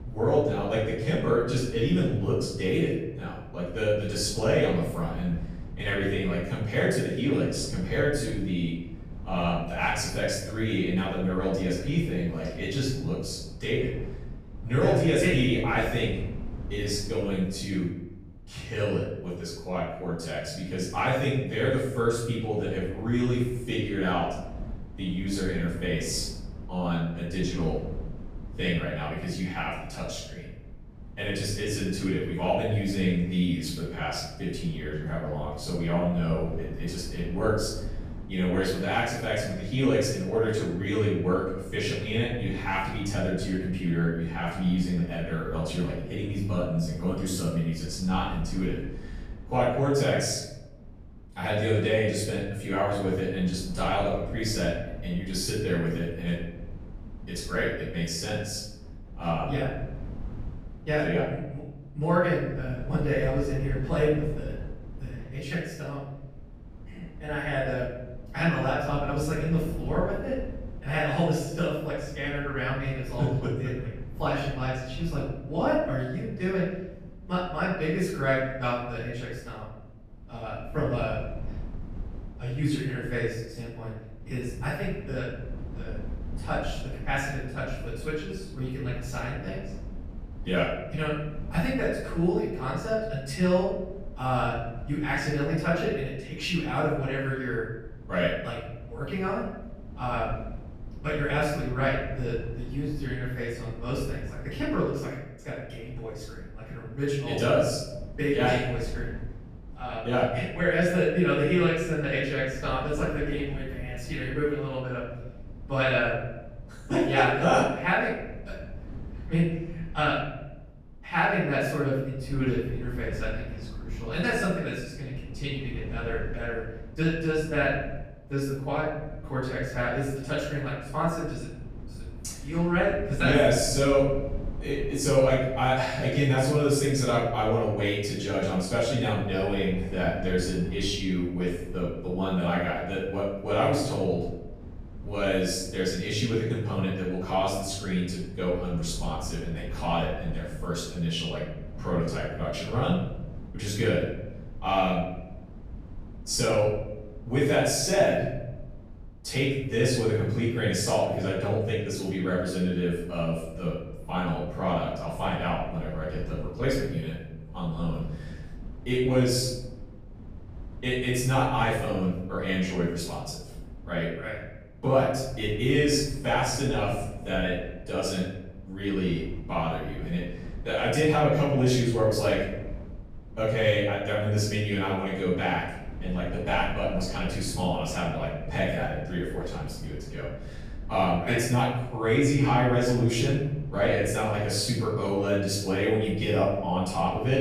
world now like the kemper just it even looks dated now like the the display on the front and and everything like compared to the helix compared to the um the axe effects 3 and now the neural dsp thing like it just looks dated Neural yeah, DSP it, I think is going to kill it with this quad cortex because I think they're the first people that have really figured out the user interface on a digital thing right now because you have the touchscreen and it just is intuitive. We've all been using these for the past 15 years or however long, so we all know it it just it works. You know, whereas with the Axe effects and with the Helix, in order to really work efficiently in it, you have to be tethered to your computer. You have to be using the editor, or else you're like hitting these buttons and going through submenus. It's not intuitive. Quad Cortex, um, I had it the other day and just spent a few hours with it and just dialed up a preset, and you just sit there with it and it, it's great. It makes sense. Um, yeah, yeah, So yeah. M- Morgan, uh, one day I was in here playing with the the HX Stomp, and I had um. I had my laptop and I was like in the floor with it, and I had all this stuff like scattered around me, and it was all plugged in and like flashing lights. And she was like, "What are you doing?" My my biggest gripe about the HX Stomp, uh, from a a user interface standpoint, is I think the the touch the capacitive touch foot switches where you can like assign things. Yeah, you know, I think that's cool in concept until uh you accidentally touch it and it takes you out of whatever you're. Right, like working on, um, but you're absolutely right. The the user interface on most things, like the Kipper, looks like a, it's got a Game Boy screen, like an original. It does big yeah. Game Boy screen. Um, yeah. Whereas the you know the Helix and the HX Stomp, it's like the Game Boy Advance. You know, you're moving a little bit up, but uh, but yeah, the, having uh, I mean, uh having that sort of intuitive interface, I think, is crucial, and that's something that's just going to continue to get better. Better D- does that does the quad cortex have, is the touchscreen like responsive? Does it, does it feel right? Cause that's. Yeah. So, it, so I, I, again, that's one of those things that I, I want to wait to judge on, especially now knowing that there's an issue with the, the one that I got that what, what I was told was there's an issue with a component that will cause the screen to go unresponsive and they caught it in their first initial like prototype production run, which is good. Um, so with that said take this with a complete grain of salt because i don't think this will be representative of the final product i'll find out whenever i get the replacement unit on loan it was it, it's not iphone or android responsive right right but it is fast enough that it doesn't really bother you and it i did have a couple issues where it was like okay I, i'm in this menu and i want to go back and like the back button was kind of too small and I was having to like peck at it three or four times to get it to go. Um, right. it's not crazy high resolution, right? It's not like a super OLED display when you get up on top of it,